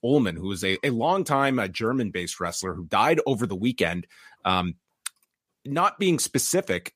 ullman who is a, a longtime time german based wrestler who died over the weekend um, not being specific,